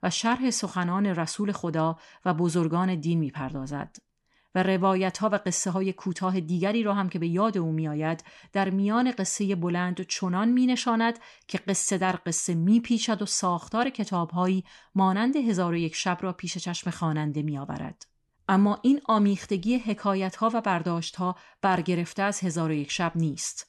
و شرح سخنان رسول خدا و بزرگان دین می پردازد. و روایت ها و قصه های کوتاه دیگری را هم که به یاد او میآید در میان قصه بلند چنان می نشاند که قصه در قصه می پیچد و ساختار کتاب هایی مانند هزار و یک شب را پیش چشم خواننده می آورد. اما این آمیختگی حکایت ها و برداشت ها برگرفته از هزار و یک شب نیست،